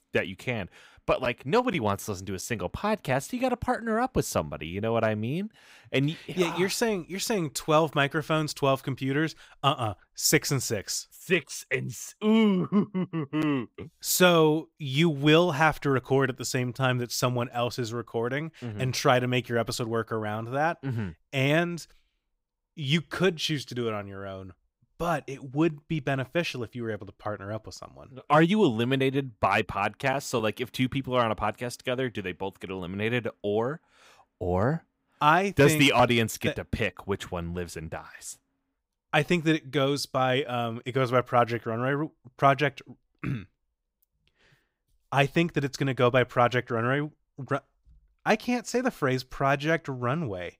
that you can but like nobody wants to listen to a single podcast you got to partner up with somebody you know what i mean and y- yeah you're saying you're saying 12 microphones 12 computers uh uh-uh, uh 6 and 6 6 and s- Ooh. so you will have to record at the same time that someone else is recording mm-hmm. and try to make your episode work around that mm-hmm. and you could choose to do it on your own but it would be beneficial if you were able to partner up with someone are you eliminated by podcast so like if two people are on a podcast together do they both get eliminated or or i does think the audience get that, to pick which one lives and dies i think that it goes by um, it goes by project runway project i think that it's going to go by project runway run, i can't say the phrase project runway